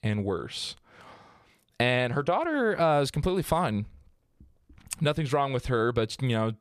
and worse. And her daughter uh, is completely fine; nothing's wrong with her. But you know,